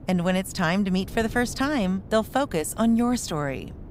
And when it's time to meet for the first time, they'll focus on your story,